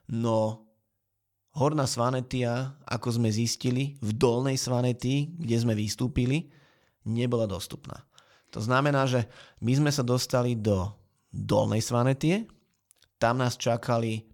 no Horná Svanetia, ako sme zistili, v dolnej Svanetii, kde sme vystúpili, nebola dostupná. To znamená, že my sme sa dostali do dolnej Svanetie, tam nás čakali,